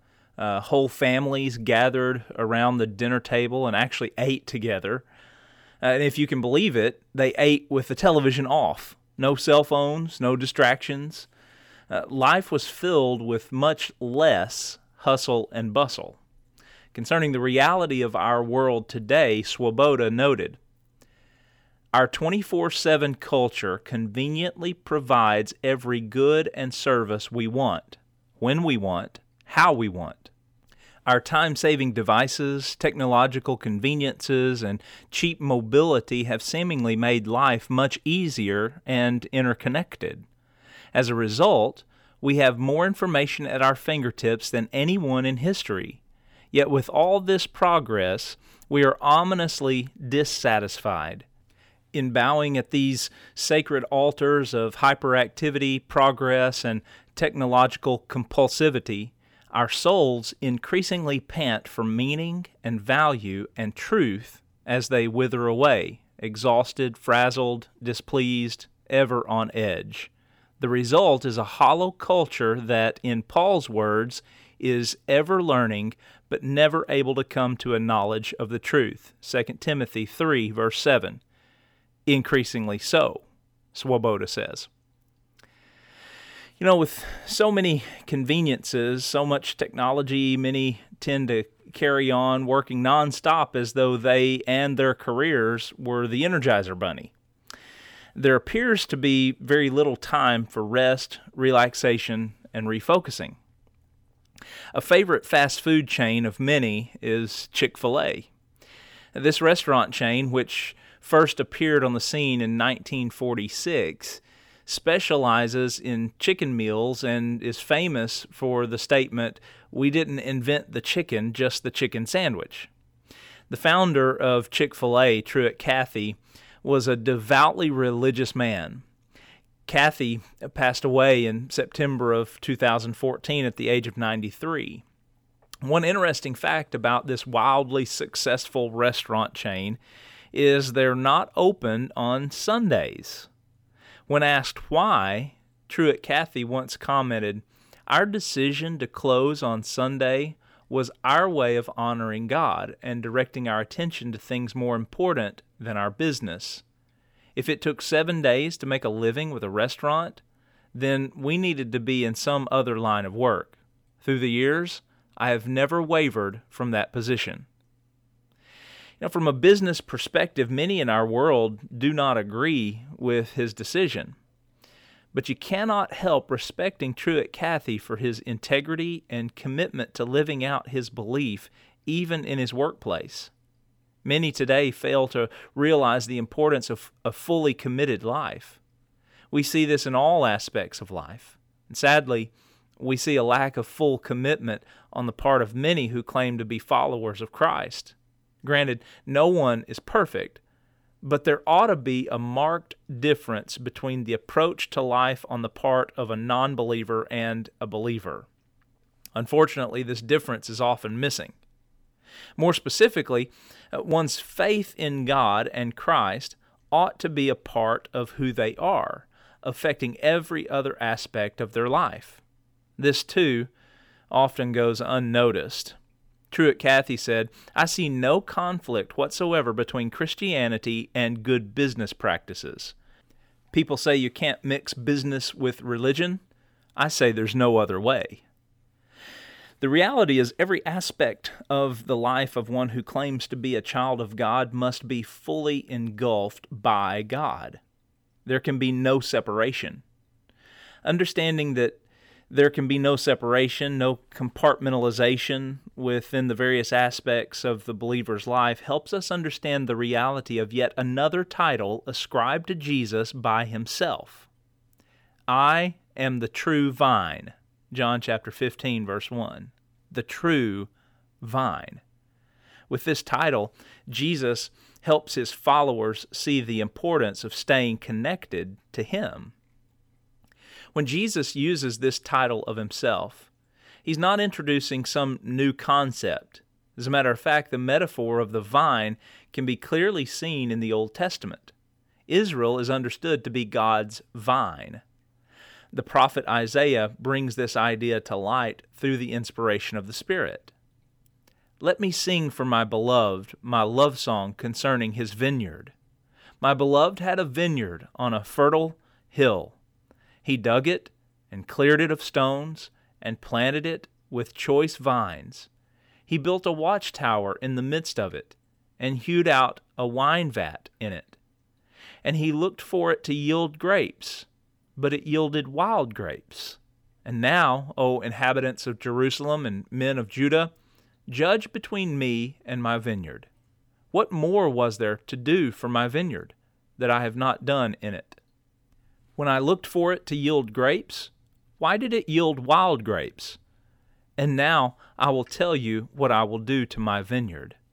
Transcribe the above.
Uh, whole families gathered around the dinner table and actually ate together. Uh, and if you can believe it, they ate with the television off. No cell phones, no distractions. Uh, life was filled with much less hustle and bustle. Concerning the reality of our world today, Swoboda noted. Our 24 7 culture conveniently provides every good and service we want, when we want, how we want. Our time saving devices, technological conveniences, and cheap mobility have seemingly made life much easier and interconnected. As a result, we have more information at our fingertips than anyone in history. Yet, with all this progress, we are ominously dissatisfied in bowing at these sacred altars of hyperactivity progress and technological compulsivity our souls increasingly pant for meaning and value and truth as they wither away exhausted frazzled displeased ever on edge. the result is a hollow culture that in paul's words is ever learning but never able to come to a knowledge of the truth second timothy three verse seven increasingly so swoboda says you know with so many conveniences so much technology many tend to carry on working nonstop as though they and their careers were the energizer bunny. there appears to be very little time for rest relaxation and refocusing a favorite fast food chain of many is chick fil a this restaurant chain which first appeared on the scene in nineteen forty six specializes in chicken meals and is famous for the statement we didn't invent the chicken just the chicken sandwich. the founder of chick-fil-a truett cathy was a devoutly religious man cathy passed away in september of two thousand fourteen at the age of ninety three one interesting fact about this wildly successful restaurant chain. Is they're not open on Sundays. When asked why, Truett Cathy once commented Our decision to close on Sunday was our way of honoring God and directing our attention to things more important than our business. If it took seven days to make a living with a restaurant, then we needed to be in some other line of work. Through the years, I have never wavered from that position. Now, from a business perspective, many in our world do not agree with his decision, but you cannot help respecting Truett Cathy for his integrity and commitment to living out his belief, even in his workplace. Many today fail to realize the importance of a fully committed life. We see this in all aspects of life, and sadly, we see a lack of full commitment on the part of many who claim to be followers of Christ. Granted, no one is perfect, but there ought to be a marked difference between the approach to life on the part of a non believer and a believer. Unfortunately, this difference is often missing. More specifically, one's faith in God and Christ ought to be a part of who they are, affecting every other aspect of their life. This, too, often goes unnoticed. Truett Cathy said, I see no conflict whatsoever between Christianity and good business practices. People say you can't mix business with religion. I say there's no other way. The reality is, every aspect of the life of one who claims to be a child of God must be fully engulfed by God. There can be no separation. Understanding that there can be no separation, no compartmentalization within the various aspects of the believer's life helps us understand the reality of yet another title ascribed to Jesus by himself. I am the true vine. John chapter 15 verse 1. The true vine. With this title, Jesus helps his followers see the importance of staying connected to him. When Jesus uses this title of himself, he's not introducing some new concept. As a matter of fact, the metaphor of the vine can be clearly seen in the Old Testament. Israel is understood to be God's vine. The prophet Isaiah brings this idea to light through the inspiration of the Spirit. Let me sing for my beloved my love song concerning his vineyard. My beloved had a vineyard on a fertile hill. He dug it, and cleared it of stones, and planted it with choice vines. He built a watchtower in the midst of it, and hewed out a wine vat in it. And he looked for it to yield grapes, but it yielded wild grapes. And now, O inhabitants of Jerusalem and men of Judah, judge between me and my vineyard. What more was there to do for my vineyard that I have not done in it? When I looked for it to yield grapes, why did it yield wild grapes? And now I will tell you what I will do to my vineyard.